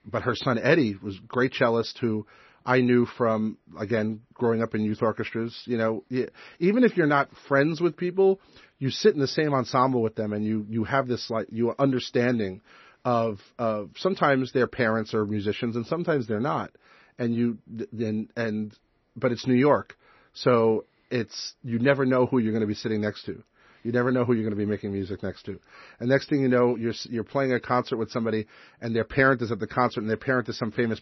but her son Eddie was a great cellist who. I knew from again growing up in youth orchestras. You know, you, even if you're not friends with people, you sit in the same ensemble with them, and you you have this like you understanding of of sometimes their parents are musicians, and sometimes they're not. And you then and, and but it's New York, so it's you never know who you're going to be sitting next to, you never know who you're going to be making music next to, and next thing you know, you you're playing a concert with somebody, and their parent is at the concert, and their parent is some